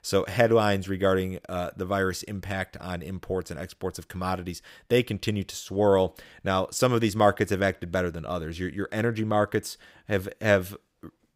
So, headlines regarding uh, the virus impact on imports and exports of commodities they continue to swirl. Now, some of these markets have acted better than others. Your, your energy markets have have.